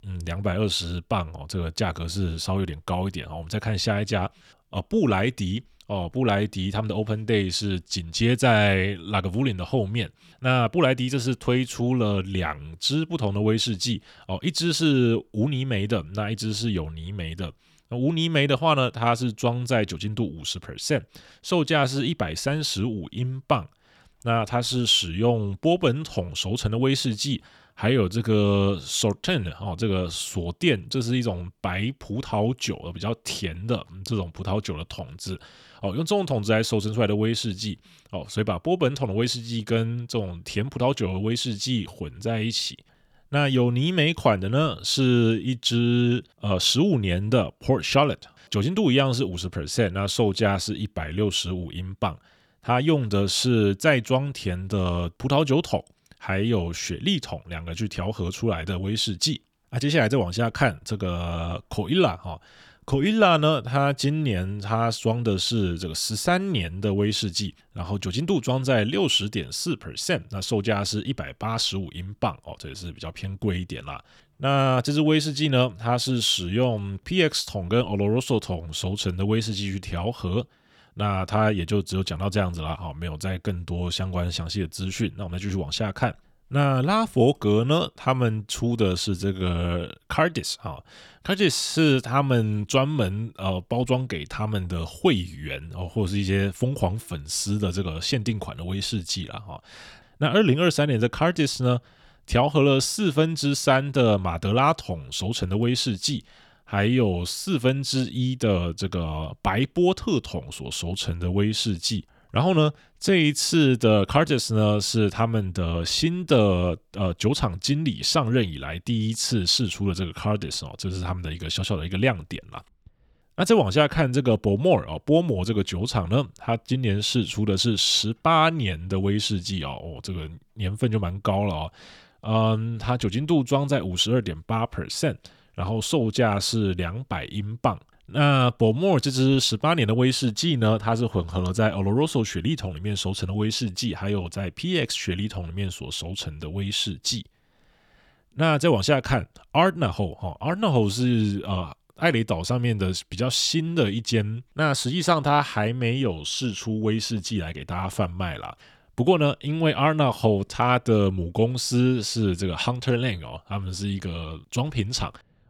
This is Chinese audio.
嗯，两百二十磅哦，这个价格是稍微有点高一点哦。我们再看下一家。啊，布莱迪哦，布莱迪他们的 Open Day 是紧接在 Lagavulin 的后面。那布莱迪这次推出了两支不同的威士忌哦，一只是无泥煤的，那一支是有泥煤的。无泥煤的话呢，它是装在酒精度五十 percent，售价是一百三十五英镑。那它是使用波本桶熟成的威士忌。还有这个 s o r t e n 哦，这个锁店，这是一种白葡萄酒，比较甜的这种葡萄酒的桶子哦，用这种桶子来收成出来的威士忌哦，所以把波本桶的威士忌跟这种甜葡萄酒的威士忌混在一起。那有泥美款的呢，是一支呃十五年的 port c h a l l o t 酒精度一样是五十 percent，那售价是一百六十五英镑，它用的是再装甜的葡萄酒桶。还有雪莉桶两个去调和出来的威士忌啊，接下来再往下看这个 Coila 哈、哦、，Coila 呢，它今年它装的是这个十三年的威士忌，然后酒精度装在六十点四 percent，那售价是一百八十五英镑哦，这也是比较偏贵一点啦。那这支威士忌呢，它是使用 PX 桶跟 Oloroso 桶熟成的威士忌去调和。那他也就只有讲到这样子了，哈，没有再更多相关详细的资讯。那我们继续往下看，那拉佛格呢，他们出的是这个 Cardis 啊，Cardis 是他们专门呃包装给他们的会员哦，或者是一些疯狂粉丝的这个限定款的威士忌了哈。那二零二三年的 Cardis 呢，调和了四分之三的马德拉桶熟成的威士忌。还有四分之一的这个白波特桶所熟成的威士忌，然后呢，这一次的 c a r t i r s 呢是他们的新的呃酒厂经理上任以来第一次试出了这个 c a r t i r s 哦，这是他们的一个小小的一个亮点啦。那再往下看这个 o 莫尔啊，波莫这个酒厂呢，它今年试出的是十八年的威士忌哦,哦，这个年份就蛮高了哦，嗯，它酒精度装在五十二点八 percent。然后售价是两百英镑。那博 o r 这支十八年的威士忌呢？它是混合了在 Oloroso 雪莉桶里面熟成的威士忌，还有在 PX 雪莉桶里面所熟成的威士忌。那再往下看，Arnol 哈，Arnol 是呃艾雷岛上面的比较新的一间。那实际上它还没有试出威士忌来给大家贩卖了。不过呢，因为 a r n a l 它的母公司是这个 Hunter Lane 哦，他们是一个装瓶厂。